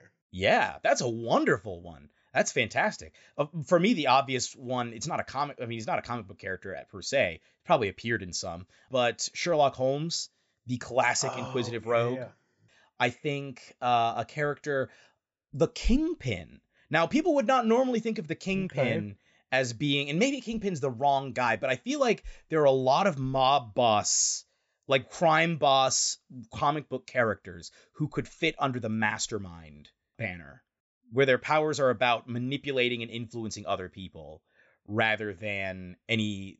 Yeah, that's a wonderful one. That's fantastic. Uh, for me the obvious one, it's not a comic I mean he's not a comic book character at per se. probably appeared in some, but Sherlock Holmes, the classic inquisitive oh, rogue. Yeah. I think uh, a character the Kingpin. Now people would not normally think of the Kingpin okay. As being, and maybe Kingpin's the wrong guy, but I feel like there are a lot of mob boss, like crime boss comic book characters who could fit under the mastermind banner, where their powers are about manipulating and influencing other people rather than any,